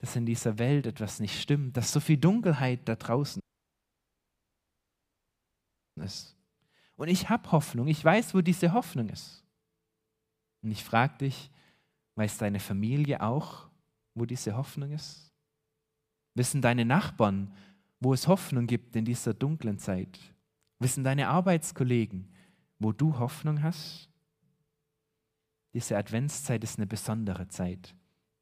in dieser Welt etwas nicht stimmt, dass so viel Dunkelheit da draußen ist. Und ich habe Hoffnung, ich weiß, wo diese Hoffnung ist. Und ich frage dich, weiß deine Familie auch, wo diese Hoffnung ist? Wissen deine Nachbarn, wo es Hoffnung gibt in dieser dunklen Zeit? Wissen deine Arbeitskollegen, wo du Hoffnung hast? Diese Adventszeit ist eine besondere Zeit.